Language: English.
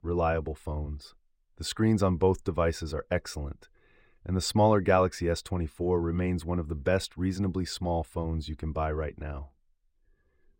reliable phones. The screens on both devices are excellent. And the smaller Galaxy S24 remains one of the best reasonably small phones you can buy right now.